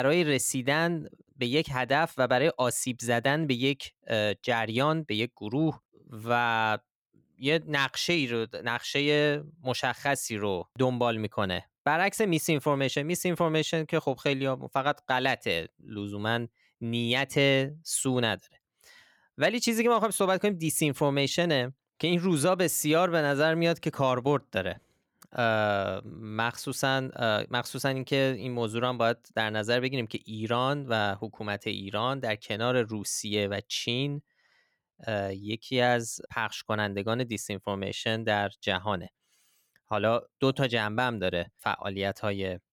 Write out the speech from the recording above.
رسیدن به یک هدف و برای آسیب زدن به یک جریان به یک گروه و یه نقشه, رو، نقشه مشخصی رو دنبال میکنه برعکس میس اینفورمیشن میس اینفورمیشن که خب خیلی فقط غلطه لزوما نیت سو نداره ولی چیزی که ما خواهیم صحبت کنیم دیس اینفورمیشنه که این روزا بسیار به نظر میاد که کاربرد داره مخصوصا مخصوصا اینکه این موضوع رو هم باید در نظر بگیریم که ایران و حکومت ایران در کنار روسیه و چین یکی از پخش کنندگان دیس در جهانه حالا دو تا جنبه هم داره فعالیت های